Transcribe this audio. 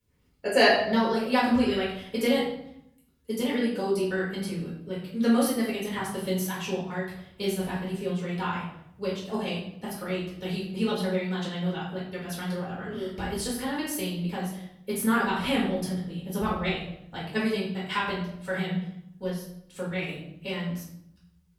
That's it. No, like yeah, completely. Like it didn't, it didn't really go deeper into like the most significance. It has to Finn's actual arc is the fact that he feels Ray die, which okay, that's great that he he loves her very much, and I know that like they're best friends or whatever. Mm-hmm. But it's just kind of insane because it's not about him ultimately it's about ray like everything that happened for him was for ray and